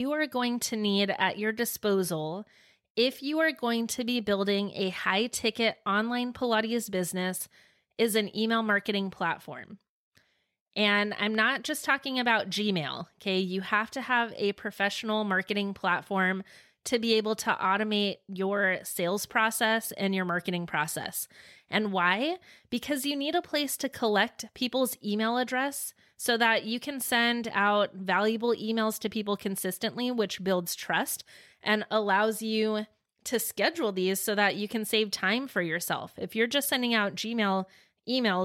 are going to need at your disposal. If you are going to be building a high ticket online Pilates business, is an email marketing platform. And I'm not just talking about Gmail, okay? You have to have a professional marketing platform. To be able to automate your sales process and your marketing process. And why? Because you need a place to collect people's email address so that you can send out valuable emails to people consistently, which builds trust and allows you to schedule these so that you can save time for yourself. If you're just sending out Gmail